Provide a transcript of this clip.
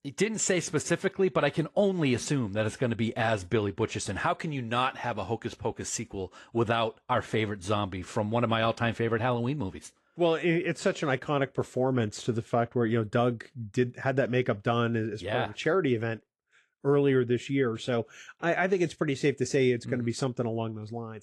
It didn't say specifically, but I can only assume that it's going to be as Billy Butcherson. How can you not have a Hocus Pocus sequel without our favorite zombie from one of my all time favorite Halloween movies? well it's such an iconic performance to the fact where you know doug did had that makeup done as yeah. part of a charity event earlier this year so I, I think it's pretty safe to say it's mm-hmm. going to be something along those